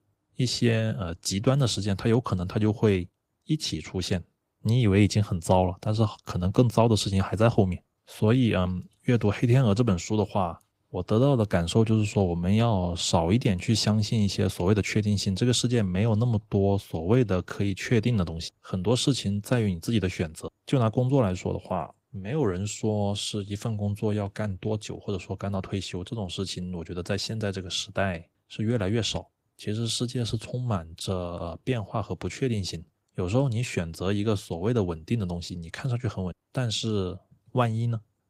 。一些呃极端的事件，它有可能它就会一起出现。你以为已经很糟了，但是可能更糟的事情还在后面。所以，嗯，阅读《黑天鹅》这本书的话，我得到的感受就是说，我们要少一点去相信一些所谓的确定性。这个世界没有那么多所谓的可以确定的东西，很多事情在于你自己的选择。就拿工作来说的话，没有人说是一份工作要干多久，或者说干到退休这种事情。我觉得在现在这个时代是越来越少。其实世界是充满着、呃、变化和不确定性。有时候你选择一个所谓的稳定的东西，你看上去很稳，但是万一呢